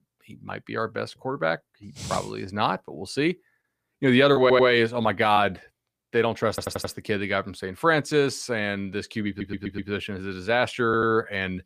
He might be our best quarterback. He probably is not, but we'll see. You know, the other way is oh my God, they don't trust the kid they got from St. Francis, and this QB position is a disaster. And